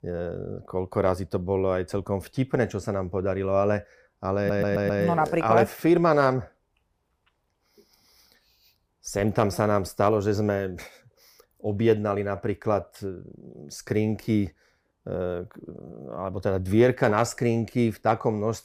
e, koľko razí to bolo aj celkom vtipné, čo sa nám podarilo, ale, ale, no, napríklad... ale firma nám... Sem tam sa nám stalo, že sme objednali napríklad skrinky alebo teda dvierka na skrinky v takom